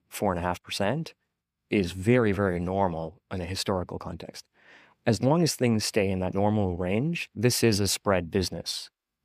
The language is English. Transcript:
4.5% is very, very normal in a historical context. As long as things stay in that normal range, this is a spread business.